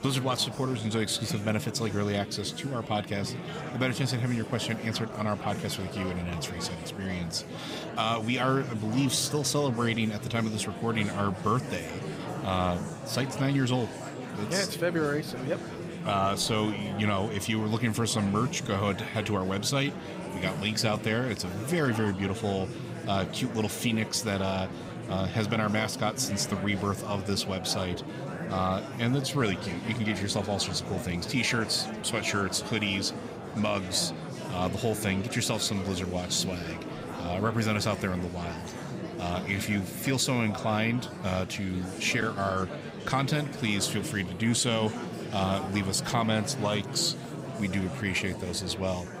Blizzard Watch supporters enjoy exclusive benefits like early access to our podcast, a better chance at having your question answered on our podcast for the queue, and an answer. site experience. Uh, we are, I believe, still celebrating at the time of this recording our birthday. Uh, site's nine years old. It's, yeah, it's February, so yep. Uh, so you know, if you were looking for some merch, go ahead to, head to our website. We got links out there. It's a very, very beautiful, uh, cute little phoenix that uh, uh, has been our mascot since the rebirth of this website. Uh, and that's really cute. You can get yourself all sorts of cool things: t-shirts, sweatshirts, hoodies, mugs, uh, the whole thing. Get yourself some Blizzard Watch swag. Uh, represent us out there in the wild. Uh, if you feel so inclined uh, to share our content, please feel free to do so. Uh, leave us comments, likes. We do appreciate those as well.